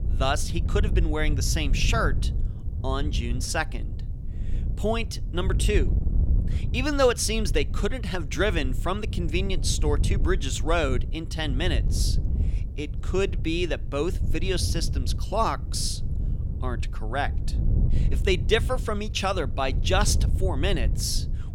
Thus, he could have been wearing the same shirt on June 2nd. Point number two. Even though it seems they couldn't have driven from the convenience store to Bridges Road in 10 minutes, it could be that both video systems' clocks aren't correct. If they differ from each other by just 4 minutes,